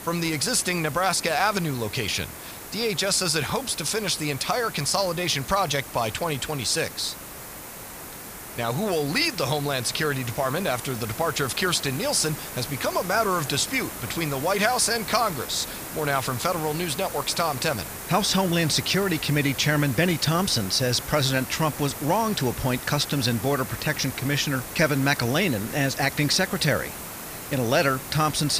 from the existing Nebraska Avenue location. DHS says it hopes to finish the entire consolidation project by 2026. Now, who will lead the Homeland Security Department after the departure of Kirstjen Nielsen has become a matter of dispute between the White House and Congress. More now from Federal News Network's Tom Temen. House Homeland Security Committee Chairman Benny Thompson says President Trump was wrong to appoint Customs and Border Protection Commissioner Kevin McElanan as acting secretary. In a letter, Thompson